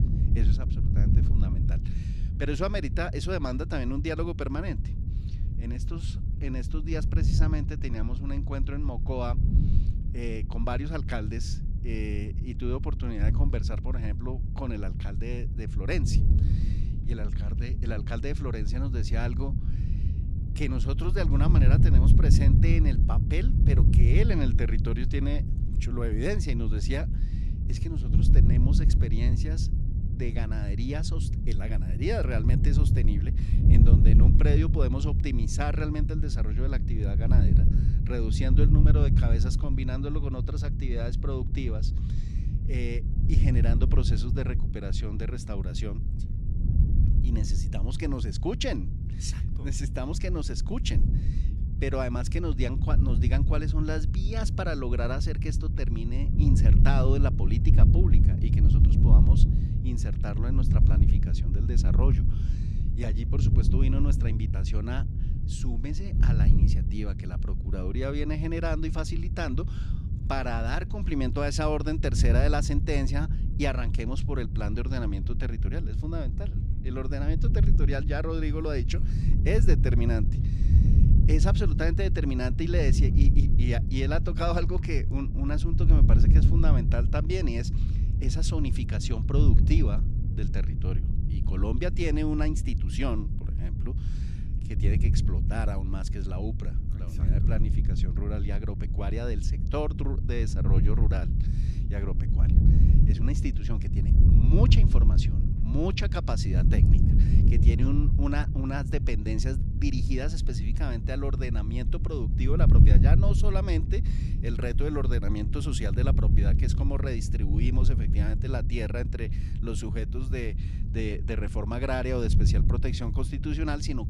Eso es absolutamente fundamental. Pero eso, amerita, eso demanda también un diálogo permanente. En estos, en estos días precisamente teníamos un encuentro en Mocoa eh, con varios alcaldes eh, y tuve oportunidad de conversar, por ejemplo, con el alcalde de Florencia. Y el alcalde, el alcalde de Florencia nos decía algo que nosotros de alguna manera tenemos presente en el papel, pero que él en el territorio tiene mucho, lo evidencia y nos decía, es que nosotros tenemos experiencias de ganadería, sost- en la ganadería realmente sostenible, en donde en un predio podemos optimizar realmente el desarrollo de la actividad ganadera, uh-huh. reduciendo el número de cabezas, combinándolo con otras actividades productivas eh, y generando procesos de recuperación, de restauración. Sí. Y necesitamos que nos escuchen. Exacto, necesitamos que nos escuchen. Pero además que nos, dian, nos digan cuáles son las vías para lograr hacer que esto termine insertado en la política pública y que nosotros podamos insertarlo en nuestra planificación del desarrollo. Y allí, por supuesto, vino nuestra invitación a súmese a la iniciativa que la Procuraduría viene generando y facilitando para dar cumplimiento a esa orden tercera de la sentencia y arranquemos por el plan de ordenamiento territorial. Es fundamental. El ordenamiento territorial, ya Rodrigo lo ha dicho, es determinante. Es absolutamente determinante, y le decía, y, y, y, y él ha tocado algo que, un, un asunto que me parece que es fundamental también, y es esa zonificación productiva del territorio. Y Colombia tiene una institución, por ejemplo, que tiene que explotar aún más que es la UPRA, Exacto. la unidad de planificación rural y agropecuaria del sector de desarrollo rural y agropecuario. Es una institución que tiene mucha información, mucha capacidad técnica, que tiene un, una, unas dependencias dirigidas específicamente al ordenamiento productivo de la propiedad. Ya no solamente el reto del ordenamiento social de la propiedad, que es cómo redistribuimos efectivamente la tierra entre los sujetos de, de, de reforma agraria o de especial protección constitucional, sino